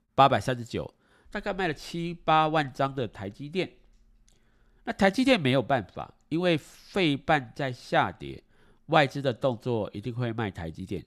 八百三十九，大概卖了七八万张的台积电。那台积电没有办法，因为费半在下跌，外资的动作一定会卖台积电